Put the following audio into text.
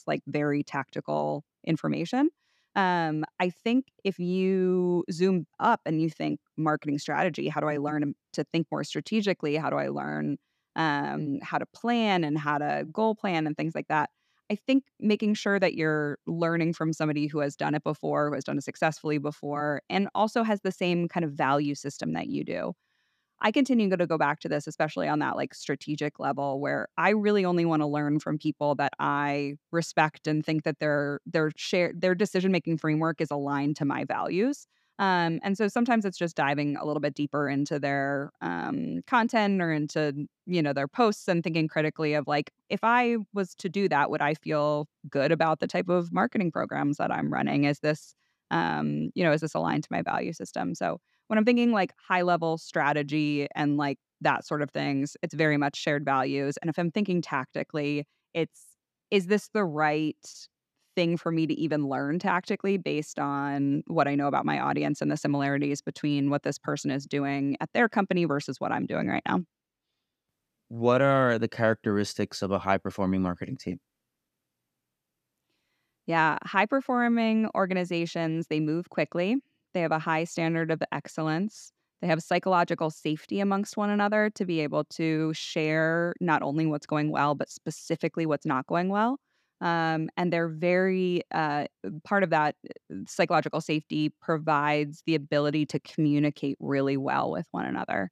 like very tactical information. Um, I think if you zoom up and you think marketing strategy, how do I learn to think more strategically? How do I learn um, how to plan and how to goal plan and things like that? I think making sure that you're learning from somebody who has done it before, who has done it successfully before, and also has the same kind of value system that you do i continue to go, to go back to this especially on that like strategic level where i really only want to learn from people that i respect and think that their their share their decision making framework is aligned to my values um, and so sometimes it's just diving a little bit deeper into their um, content or into you know their posts and thinking critically of like if i was to do that would i feel good about the type of marketing programs that i'm running is this um, you know is this aligned to my value system so when I'm thinking like high level strategy and like that sort of things, it's very much shared values. And if I'm thinking tactically, it's is this the right thing for me to even learn tactically based on what I know about my audience and the similarities between what this person is doing at their company versus what I'm doing right now? What are the characteristics of a high performing marketing team? Yeah, high performing organizations, they move quickly. They have a high standard of excellence. They have psychological safety amongst one another to be able to share not only what's going well, but specifically what's not going well. Um, and they're very uh, part of that psychological safety provides the ability to communicate really well with one another.